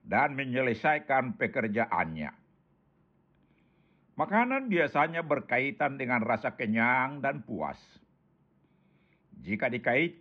dan menyelesaikan pekerjaannya. Makanan biasanya berkaitan dengan rasa kenyang dan puas. Jika